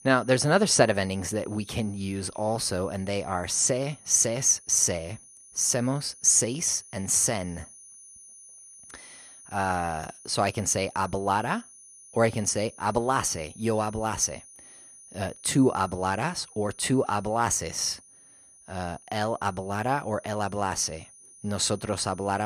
Now, there's another set of endings that we can use also, and they are se, ses, se, semos, seis, and sen. Uh, so I can say, hablara, or I can say, hablase, yo hablase. Uh, tú hablarás, or tú hablases. Él uh, hablara, or él hablase. Nosotros